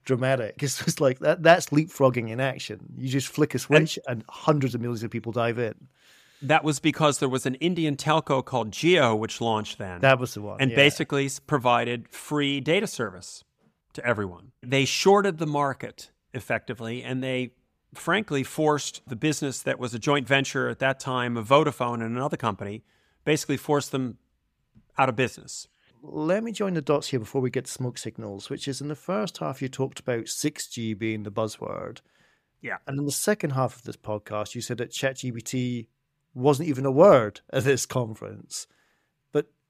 dramatic. It was like that—that's leapfrogging in action. You just flick a switch and, and hundreds of millions of people dive in. That was because there was an Indian telco called Geo, which launched then. That was the one. And yeah. basically provided free data service to everyone. They shorted the market effectively, and they frankly forced the business that was a joint venture at that time, a Vodafone and another company, basically forced them out of business. Let me join the dots here before we get to smoke signals, which is in the first half, you talked about 6G being the buzzword. Yeah. And in the second half of this podcast, you said that ChatGBT. Wasn't even a word at this conference. But